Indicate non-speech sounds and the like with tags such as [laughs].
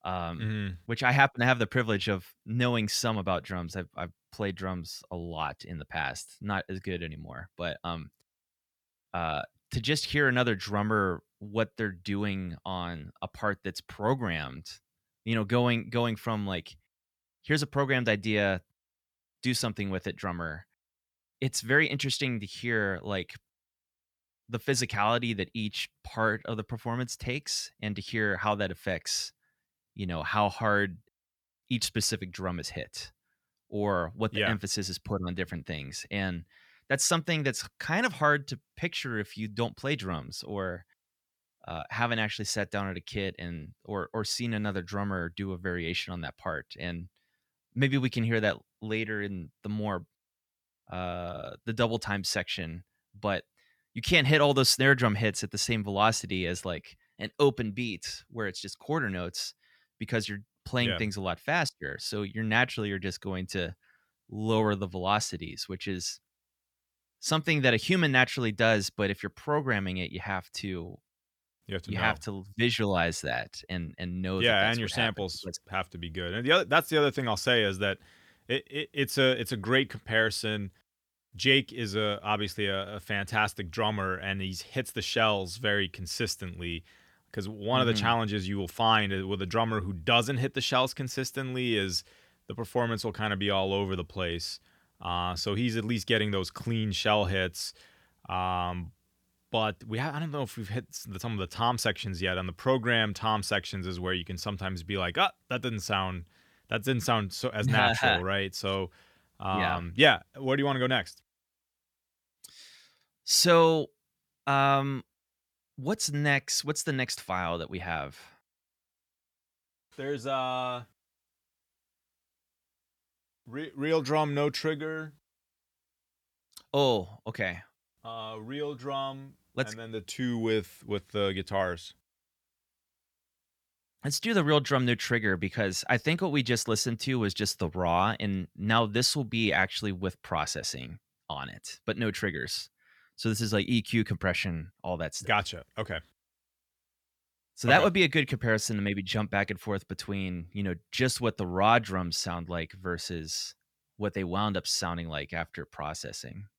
um, mm-hmm. which I happen to have the privilege of knowing some about drums. I've, I've played drums a lot in the past, not as good anymore. But um, uh, to just hear another drummer what they're doing on a part that's programmed, you know, going going from like here's a programmed idea, do something with it, drummer. It's very interesting to hear like the physicality that each part of the performance takes and to hear how that affects you know how hard each specific drum is hit or what the yeah. emphasis is put on different things and that's something that's kind of hard to picture if you don't play drums or uh, haven't actually sat down at a kit and or, or seen another drummer do a variation on that part and maybe we can hear that later in the more uh, the double time section but you can't hit all those snare drum hits at the same velocity as like an open beat where it's just quarter notes, because you're playing yeah. things a lot faster. So you're naturally you're just going to lower the velocities, which is something that a human naturally does. But if you're programming it, you have to you have to you know. have to visualize that and and know yeah. That that's and your samples happens. have to be good. And the other that's the other thing I'll say is that it, it it's a it's a great comparison. Jake is a obviously a, a fantastic drummer, and he hits the shells very consistently. Because one mm-hmm. of the challenges you will find with a drummer who doesn't hit the shells consistently is the performance will kind of be all over the place. Uh, so he's at least getting those clean shell hits. Um, but we ha- I don't know if we've hit some of the tom sections yet. On the program, tom sections is where you can sometimes be like, uh oh, that didn't sound, that didn't sound so as natural, [laughs] right? So um, yeah. yeah, where do you want to go next? So um what's next? What's the next file that we have? There's a Re- real drum no trigger. Oh, okay. Uh real drum Let's... and then the two with with the guitars. Let's do the real drum no trigger because I think what we just listened to was just the raw and now this will be actually with processing on it, but no triggers. So this is like EQ, compression, all that stuff. Gotcha. Okay. So okay. that would be a good comparison to maybe jump back and forth between, you know, just what the raw drums sound like versus what they wound up sounding like after processing.